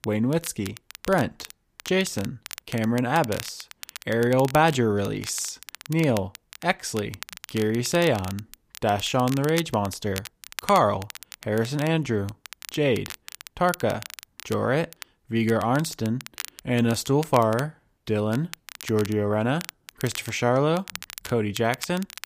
Wayne Whitsky, Brent, Jason, Cameron Abbas, Ariel Badger Release, Neil, Exley, Gary Seyon, Dash Sean the Rage Monster, Carl, Harrison Andrew, Jade, Tarka, Jorit, Vigor Arnston, Anna Stuhlfahrer, Dylan, Giorgio Arena Christopher Charlotte, Cody Jackson,